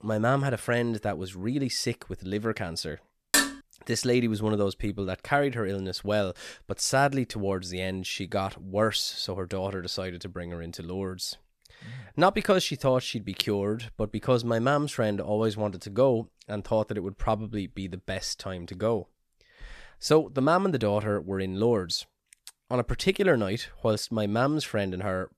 my mom had a friend that was really sick with liver cancer. This lady was one of those people that carried her illness well but sadly towards the end she got worse so her daughter decided to bring her into Lourdes. Mm. Not because she thought she'd be cured but because my mam's friend always wanted to go and thought that it would probably be the best time to go. So the mam and the daughter were in Lourdes. On a particular night whilst my mam's friend and her